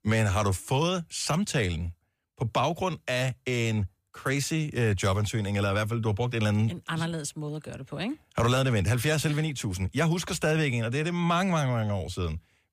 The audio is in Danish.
Men har du fået samtalen på baggrund af en crazy øh, jobansøgning, eller i hvert fald, du har brugt en eller anden... En anderledes måde at gøre det på, ikke? Har du lavet det vildt? 70 9000. Jeg husker stadigvæk en, og det er det mange, mange, mange år siden.